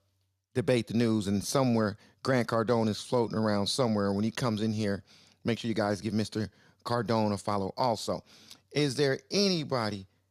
debate the news and somewhere grant cardone is floating around somewhere when he comes in here make sure you guys give mr cardone a follow also is there anybody